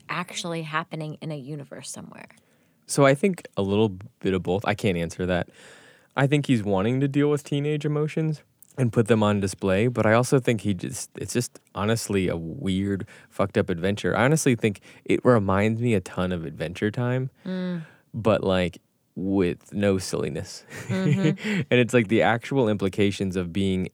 actually happening in a universe somewhere? So I think a little bit of both. I can't answer that. I think he's wanting to deal with teenage emotions. And put them on display. But I also think he just, it's just honestly a weird, fucked up adventure. I honestly think it reminds me a ton of Adventure Time, mm. but like with no silliness. Mm-hmm. and it's like the actual implications of being